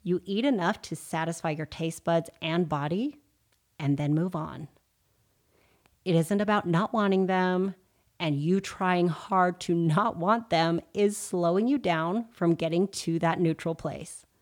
You eat enough to satisfy your taste buds and body and then move on. It isn't about not wanting them and you trying hard to not want them is slowing you down from getting to that neutral place.